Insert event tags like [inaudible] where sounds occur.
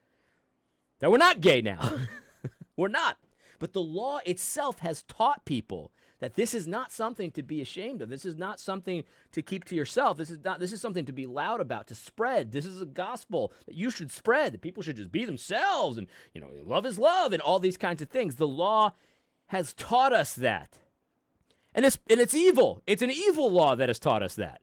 that we're not gay now [laughs] we're not but the law itself has taught people that this is not something to be ashamed of this is not something to keep to yourself this is not this is something to be loud about to spread this is a gospel that you should spread that people should just be themselves and you know love is love and all these kinds of things the law has taught us that and it's and it's evil it's an evil law that has taught us that